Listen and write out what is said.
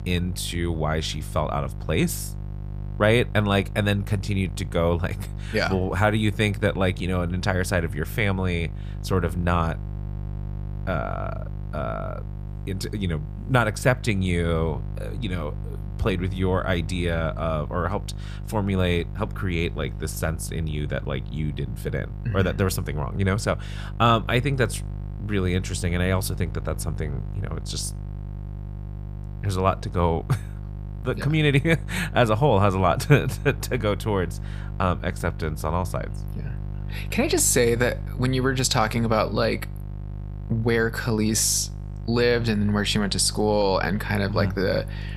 into why she felt out of place, right? And like, and then continued to go like, yeah. Well, how do you think that like you know an entire side of your family sort of not, uh, uh. Into you know, not accepting you, uh, you know, played with your idea of or helped formulate, help create like this sense in you that like you didn't fit in or mm-hmm. that there was something wrong, you know. So, um, I think that's really interesting. And I also think that that's something, you know, it's just there's a lot to go. the community as a whole has a lot to, to, to go towards, um, acceptance on all sides. Yeah. Can I just say that when you were just talking about like where Khaleesi lived and then where she went to school and kind of yeah. like the